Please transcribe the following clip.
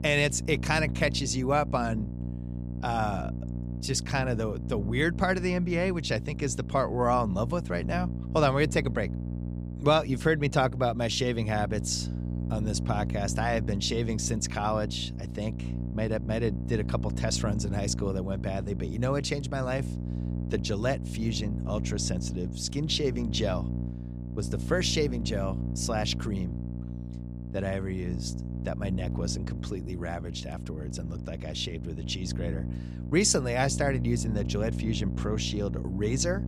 And it's it kind of catches you up on uh just kind of the the weird part of the NBA, which I think is the part we're all in love with right now. Hold on, we're gonna take a break. Well, you've heard me talk about my shaving habits on this podcast. I have been shaving since college, I think. I might have, might have did a couple test runs in high school that went badly, but you know what changed my life? The Gillette Fusion Ultra Sensitive Skin Shaving Gel was the first shaving gel slash cream that I ever used that my neck wasn't completely ravaged afterwards and looked like I shaved with a cheese grater. Recently, I started using the Gillette Fusion Pro Shield Razor.